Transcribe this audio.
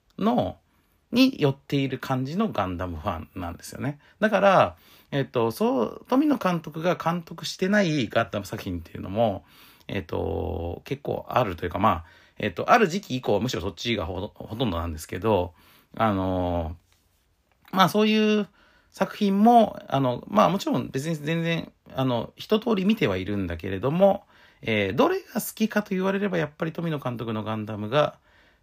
のに寄っている感じのガンダムファンなんですよねだから、えー、とそう富野監督が監督してないガンダム作品っていうのもえっと、結構あるというかまあ、えっと、ある時期以降むしろそっちがほ,ほとんどなんですけどあのまあそういう作品もあの、まあ、もちろん別に全然あの一通り見てはいるんだけれども、えー、どれが好きかと言われればやっぱり富野監督の『ガンダムが』が